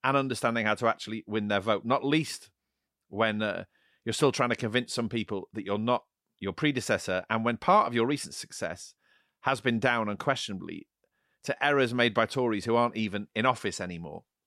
and understanding how to actually win their vote, not least when uh, you're still trying to convince some people that you're not your predecessor. And when part of your recent success has been down, unquestionably, to errors made by Tories who aren't even in office anymore